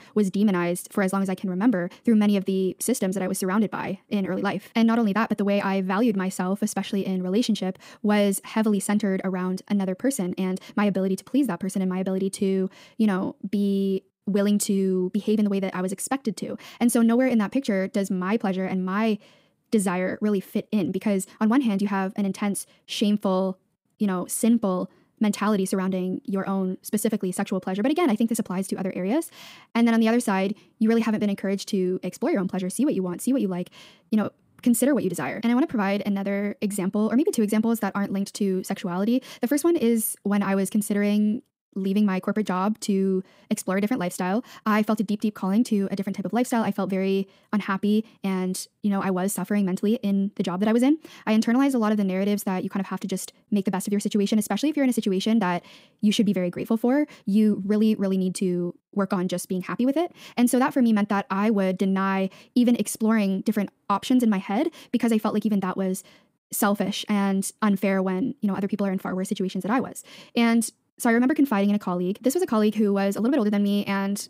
was demonized for as long as I can remember through many of the systems that I was surrounded by in early life. And not only that, but the way I valued myself, especially in relationship, was heavily centered around another person and my ability to please that person and my ability to, you know, be. Willing to behave in the way that I was expected to. And so nowhere in that picture does my pleasure and my desire really fit in because, on one hand, you have an intense, shameful, you know, sinful mentality surrounding your own, specifically sexual pleasure. But again, I think this applies to other areas. And then on the other side, you really haven't been encouraged to explore your own pleasure, see what you want, see what you like, you know, consider what you desire. And I wanna provide another example, or maybe two examples that aren't linked to sexuality. The first one is when I was considering leaving my corporate job to explore a different lifestyle. I felt a deep, deep calling to a different type of lifestyle. I felt very unhappy and you know i was suffering mentally in the job that i was in i internalized a lot of the narratives that you kind of have to just make the best of your situation especially if you're in a situation that you should be very grateful for you really really need to work on just being happy with it and so that for me meant that i would deny even exploring different options in my head because i felt like even that was selfish and unfair when you know other people are in far worse situations than i was and So, I remember confiding in a colleague. This was a colleague who was a little bit older than me and